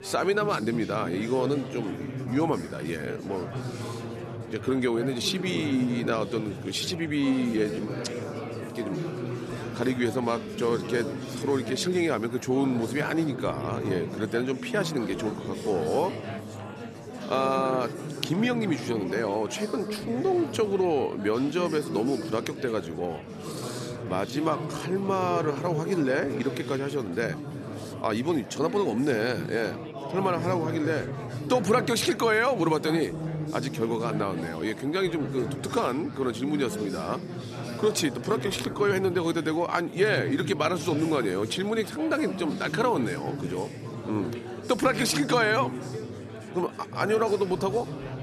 쌈이 나면 안 됩니다. 이거는 좀 위험합니다. 예뭐 이제 그런 경우에는 이제 시비나 어떤 그 시시비비에 좀어떻게좀 가리기 위해서 막 저렇게 서로 이렇게 실경이 가면 그 좋은 모습이 아니니까 예 그럴 때는 좀 피하시는 게 좋을 것 같고 아~ 김미영 님이 주셨는데요 최근 충동적으로 면접에서 너무 불합격돼 가지고 마지막 할 말을 하라고 하길래 이렇게까지 하셨는데 아~ 이번 전화번호가 없네 예할 말을 하라고 하길래 또 불합격시킬 거예요 물어봤더니 아직 결과가 안 나왔네요 예 굉장히 좀그 독특한 그런 질문이었습니다. 그렇지. 또, 불합격시킬 거예요? 했는데, 거기다 대고, 아니, 예. 이렇게 말할 수 없는 거 아니에요. 질문이 상당히 좀 날카로웠네요. 그죠? 음. 또, 불합격시킬 거예요? 그럼, 아니요라고도 못하고,